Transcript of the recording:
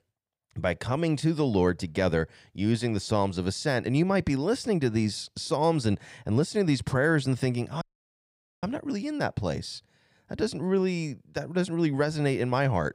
by coming to the Lord together using the Psalms of Ascent. And you might be listening to these Psalms and, and listening to these prayers and thinking, oh, I'm not really in that place. That doesn't really that doesn't really resonate in my heart.